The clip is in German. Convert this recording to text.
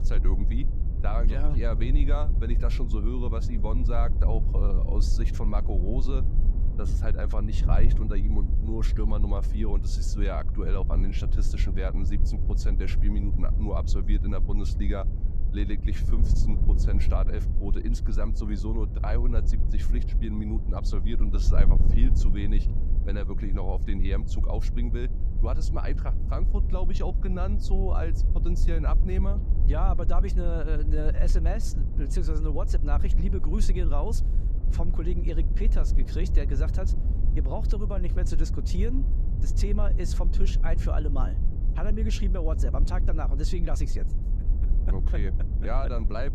es halt irgendwie. Daran ja. glaube ich eher weniger, wenn ich das schon so höre, was Yvonne sagt, auch äh, aus Sicht von Marco Rose, dass es halt einfach nicht reicht unter ihm und nur Stürmer Nummer 4 und das ist so ja aktuell auch an den statistischen Werten 17 Prozent der Spielminuten nur absolviert in der Bundesliga lediglich 15% start f insgesamt sowieso nur 370 Pflichtspielminuten absolviert und das ist einfach viel zu wenig, wenn er wirklich noch auf den Heimzug zug aufspringen will. Du hattest mal Eintracht Frankfurt, glaube ich, auch genannt, so als potenziellen Abnehmer? Ja, aber da habe ich eine, eine SMS bzw. eine WhatsApp-Nachricht, liebe Grüße gehen raus, vom Kollegen Erik Peters gekriegt, der gesagt hat, ihr braucht darüber nicht mehr zu diskutieren, das Thema ist vom Tisch ein für alle Mal. Hat er mir geschrieben bei WhatsApp am Tag danach und deswegen lasse ich es jetzt. Okay. Ja, dann